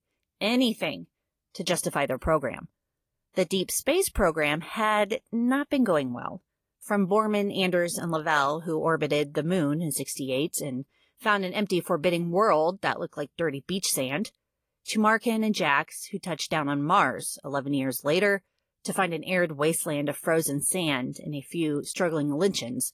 anything, to justify their program. The deep space program had not been going well. From Borman, Anders, and Lavelle, who orbited the moon in 68 and found an empty, forbidding world that looked like dirty beach sand, To Markin and Jax, who touched down on Mars 11 years later to find an arid wasteland of frozen sand and a few struggling lynchings,